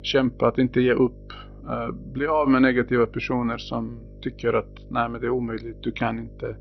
kämpa, att inte ge upp. Uh, bli av med negativa personer som tycker att nej, men det är omöjligt, du kan inte.